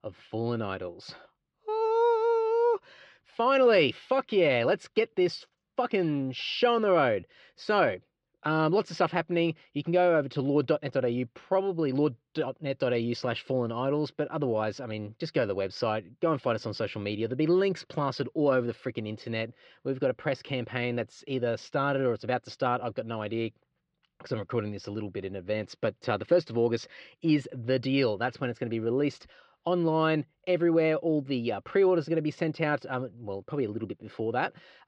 of Fallen Idols. Oh, finally, fuck yeah, let's get this fucking show on the road. So, um, lots of stuff happening you can go over to lord.net.au probably lord.net.au slash fallen idols but otherwise i mean just go to the website go and find us on social media there'll be links plastered all over the freaking internet we've got a press campaign that's either started or it's about to start i've got no idea because I'm recording this a little bit in advance, but uh, the first of August is the deal. That's when it's going to be released online everywhere. All the uh, pre-orders are going to be sent out. Um, well, probably a little bit before that,